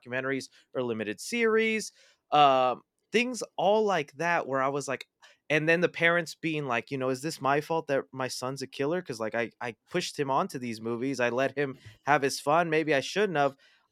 or limited series, um, things all like that. Where I was like, and then the parents being like, you know, is this my fault that my son's a killer? Because like I I pushed him onto these movies. I let him have his fun. Maybe I shouldn't have.